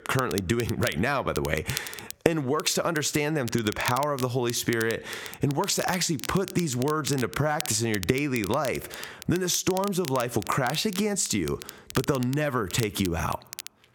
currently doing right now, by the way, and works to understand them through the power of the Holy Spirit, and works to actually put these words into practice in your daily life, then the storms of life will crash against you, but they'll never take you out.